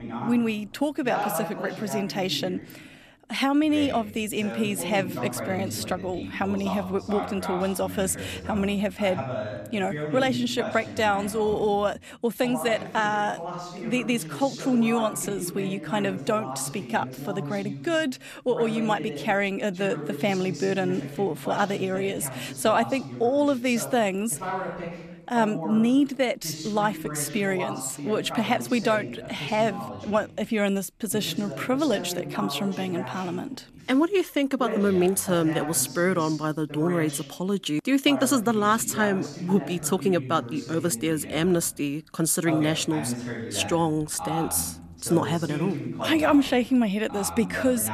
When we talk about Pacific representation, how many of these MPs have experienced struggle? How many have w- walked into a win's office? How many have had, you know, relationship breakdowns or or, or things that are th- these cultural nuances where you kind of don't speak up for the greater good, or, or you might be carrying the the family burden for, for other areas. So I think all of these things. Um, need that life experience, which perhaps we don't have. If you're in this position of privilege that comes from being in parliament. And what do you think about the momentum that was spurred on by the Dawn raids apology? Do you think this is the last time we'll be talking about the Oversteers amnesty, considering Nationals' strong stance to not have it at all? I, I'm shaking my head at this because